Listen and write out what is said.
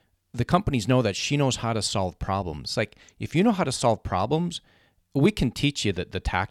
the companies know that she knows how to solve problems. Like if you know how to solve problems, we can teach you the, the